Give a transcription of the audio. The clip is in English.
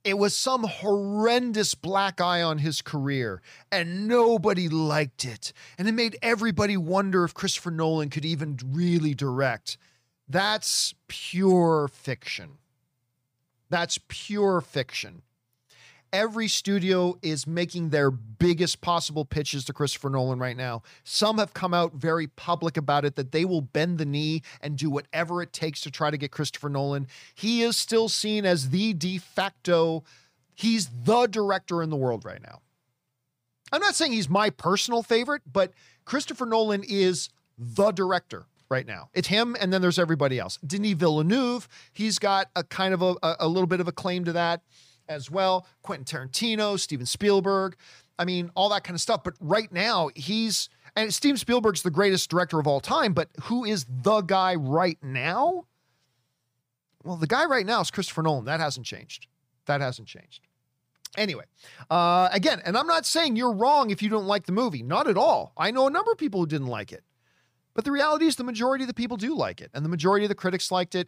it was some horrendous black eye on his career and nobody liked it, and it made everybody wonder if Christopher Nolan could even really direct that's pure fiction. That's pure fiction every studio is making their biggest possible pitches to christopher nolan right now some have come out very public about it that they will bend the knee and do whatever it takes to try to get christopher nolan he is still seen as the de facto he's the director in the world right now i'm not saying he's my personal favorite but christopher nolan is the director right now it's him and then there's everybody else denis villeneuve he's got a kind of a, a little bit of a claim to that As well, Quentin Tarantino, Steven Spielberg. I mean, all that kind of stuff. But right now, he's, and Steven Spielberg's the greatest director of all time. But who is the guy right now? Well, the guy right now is Christopher Nolan. That hasn't changed. That hasn't changed. Anyway, uh, again, and I'm not saying you're wrong if you don't like the movie, not at all. I know a number of people who didn't like it. But the reality is the majority of the people do like it, and the majority of the critics liked